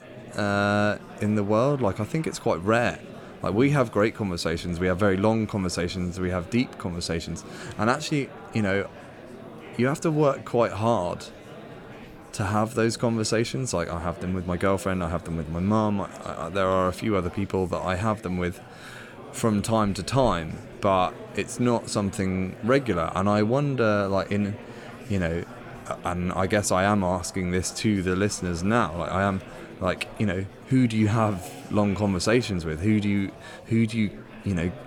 uh, in the world. Like I think it's quite rare. Like we have great conversations, we have very long conversations, we have deep conversations, and actually, you know, you have to work quite hard to have those conversations. Like I have them with my girlfriend, I have them with my mom. I, I, there are a few other people that I have them with. From time to time, but it's not something regular. And I wonder, like, in, you know, and I guess I am asking this to the listeners now, like, I am, like, you know, who do you have long conversations with? Who do you, who do you, you know,